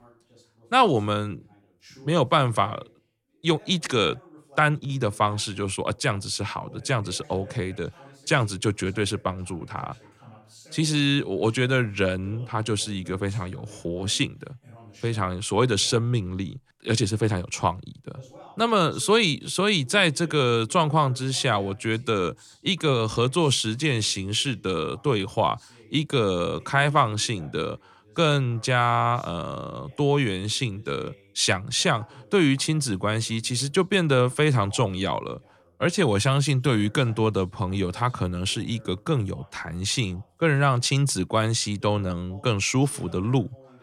。那我们没有办法用一个单一的方式，就说啊这样子是好的，这样子是 OK 的，这样子就绝对是帮助他。其实我我觉得人他就是一个非常有活性的。非常所谓的生命力，而且是非常有创意的。那么，所以，所以在这个状况之下，我觉得一个合作实践形式的对话，一个开放性的、更加呃多元性的想象，对于亲子关系其实就变得非常重要了。而且，我相信对于更多的朋友，他可能是一个更有弹性、更让亲子关系都能更舒服的路。